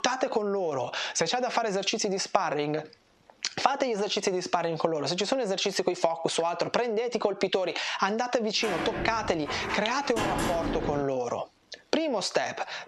con loro, se c'è da fare esercizi di sparring, fate gli esercizi di sparring con loro, se ci sono esercizi con i focus o altro, prendete i colpitori, andate vicino, toccateli, create un rapporto con loro. Primo step.